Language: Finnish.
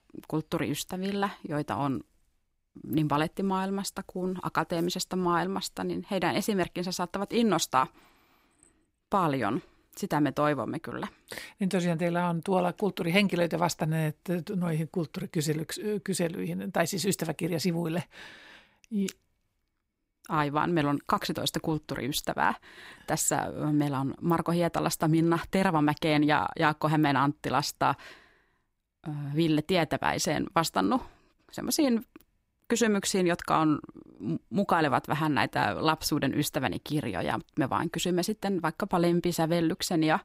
kulttuuriystävillä, joita on niin valettimaailmasta kuin akateemisesta maailmasta, niin heidän esimerkkinsä saattavat innostaa paljon. Sitä me toivomme kyllä. Niin tosiaan teillä on tuolla kulttuurihenkilöitä vastanneet noihin kulttuurikyselyihin, tai siis ystäväkirjasivuille. I- Aivan. Meillä on 12 kulttuuriystävää. Tässä meillä on Marko Hietalasta, Minna Tervamäkeen ja Jaakko Hämeen Anttilasta, Ville Tietäväiseen vastannut sellaisiin kysymyksiin, jotka on mukailevat vähän näitä lapsuuden ystäväni kirjoja. Me vain kysymme sitten vaikkapa lempisävellyksen ja